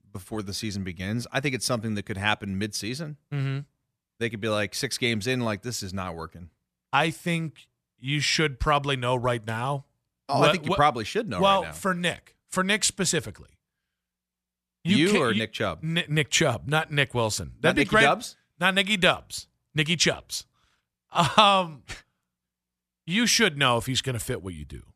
before the season begins. I think it's something that could happen mid-season. Mm-hmm. They could be like six games in, like, this is not working. I think you should probably know right now. Oh, I what, think you what, probably should know well, right now. Well, for Nick. For Nick specifically, you, you can, or you, Nick Chubb? Nick, Nick Chubb, not Nick Wilson. That be Nikki great. Dubs, not Nicky Dubs. Nicky Chubs. Um, you should know if he's going to fit what you do.